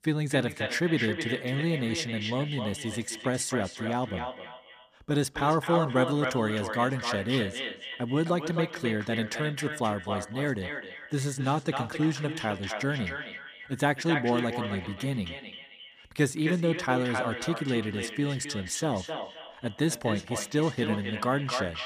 feelings that have contributed to the alienation and loneliness he's expressed throughout the album. But as powerful and revelatory as Garden Shed is, I would like to make clear that in terms of Flower Boy's narrative, this is not the conclusion of tyler's journey it's actually more like a new beginning because even though tyler has articulated his feelings to himself at this point he's still hidden in the garden shed